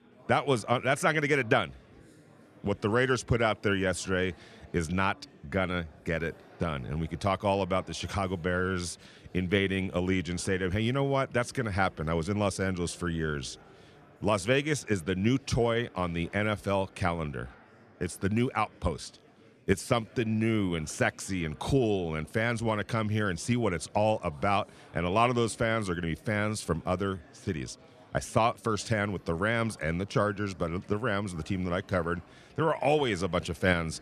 that was uh, that's not going to get it done. What the Raiders put out there yesterday is not going to get it done. And we could talk all about the Chicago Bears invading Allegiant Stadium. Hey, you know what? That's going to happen. I was in Los Angeles for years. Las Vegas is the new toy on the NFL calendar. It's the new outpost. It's something new and sexy and cool, and fans want to come here and see what it's all about. And a lot of those fans are going to be fans from other cities. I saw it firsthand with the Rams and the Chargers, but the Rams are the team that I covered. There are always a bunch of fans